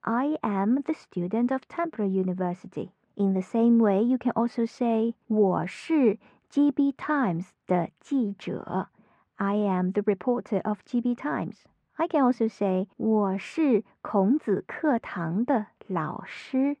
i am the student of tan University in the same way you can also say 我是 GB Times 的记者。gb times the i am the reporter of gb times i can also say wu lao